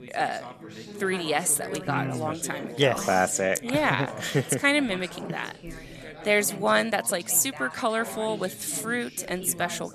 uh, 3DS that we got mm. a long time ago. Yeah, classic. Yeah, it's kind of mimicking that. There's one that's like super colorful with fruit and special